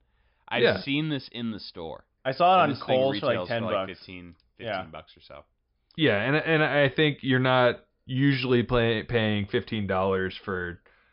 I've yeah. seen this in the store. I saw it and on Kohl's for like, 10 for bucks. like 15, 15 yeah. bucks or so. Yeah, and, and I think you're not usually pay, paying fifteen dollars for